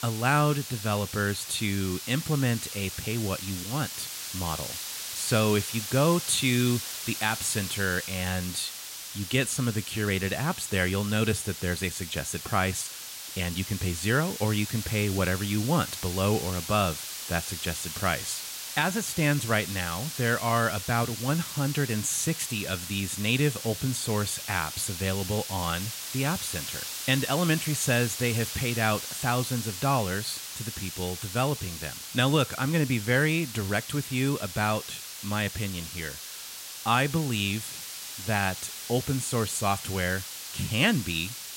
allowed developers to implement a pay what you want model. So if you go to the app center and, you get some of the curated apps there, you'll notice that there's a suggested price, and you can pay zero or you can pay whatever you want below or above that suggested price. As it stands right now, there are about 160 of these native open source apps available on the App Center. And Elementary says they have paid out thousands of dollars to the people developing them. Now, look, I'm going to be very direct with you about my opinion here. I believe. That open source software can be